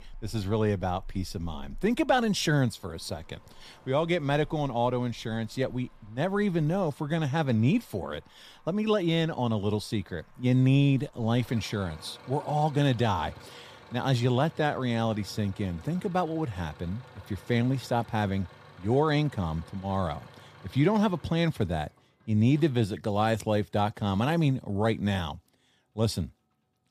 this is really about peace of mind. Think about insurance for a second. We all get medical and auto insurance, yet we never even know if we're going to have a need for it. Let me let you in on a little secret you need life insurance, we're all going to die. Now, as you let that reality sink in, think about what would happen if your family stopped having your income tomorrow. If you don't have a plan for that, you need to visit goliathlife.com. And I mean right now. Listen,